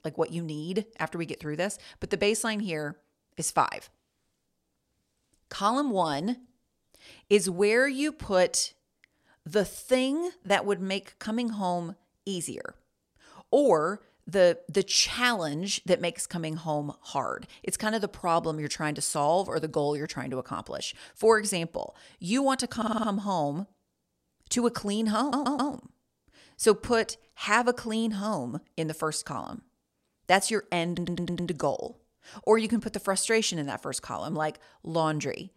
like what you need after we get through this, but the baseline here is five. Column 1 is where you put the thing that would make coming home easier. Or the the challenge that makes coming home hard it's kind of the problem you're trying to solve or the goal you're trying to accomplish for example you want to come home to a clean home so put have a clean home in the first column that's your end goal or you can put the frustration in that first column like laundry